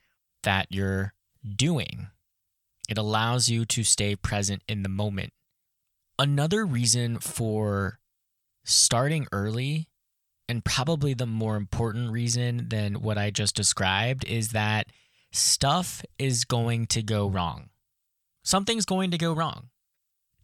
that you're doing. It allows you to stay present in the moment. Another reason for Starting early, and probably the more important reason than what I just described is that stuff is going to go wrong. Something's going to go wrong.